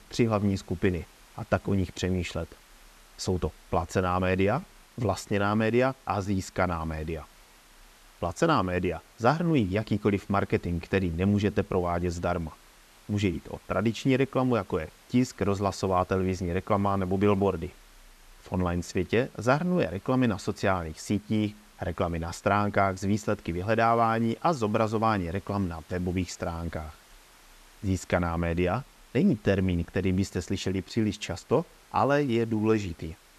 tři hlavní skupiny a tak o nich přemýšlet. Jsou to placená média, vlastněná média a získaná média. Placená média zahrnují jakýkoliv marketing, který nemůžete provádět zdarma. Může jít o tradiční reklamu, jako je tisk, rozhlasová televizní reklama nebo billboardy v online světě zahrnuje reklamy na sociálních sítích, reklamy na stránkách z výsledky vyhledávání a zobrazování reklam na webových stránkách. Získaná média není termín, který byste slyšeli příliš často, ale je důležitý.